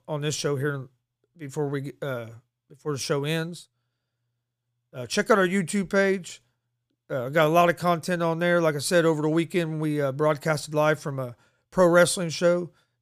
on this show here before we uh, before the show ends uh, check out our youtube page i uh, got a lot of content on there like i said over the weekend we uh, broadcasted live from a pro wrestling show